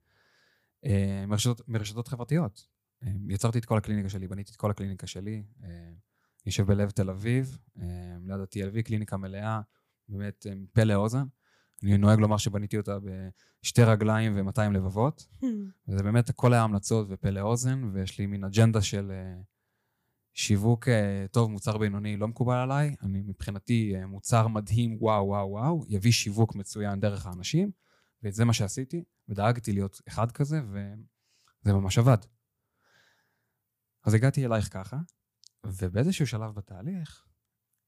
אה, מרשתות, מרשתות חברתיות. יצרתי את כל הקליניקה שלי, בניתי את כל הקליניקה שלי, יושב בלב תל אביב, ליד ה-TLV, קליניקה מלאה, באמת פלא אוזן. אני נוהג לומר שבניתי אותה בשתי רגליים ומאתיים לבבות. זה באמת כל ההמלצות ופלא אוזן, ויש לי מין אג'נדה של שיווק טוב, מוצר בינוני, לא מקובל עליי. אני מבחינתי מוצר מדהים וואו וואו וואו, יביא שיווק מצוין דרך האנשים, וזה מה שעשיתי, ודאגתי להיות אחד כזה, וזה ממש עבד. אז הגעתי אלייך ככה, ובאיזשהו שלב בתהליך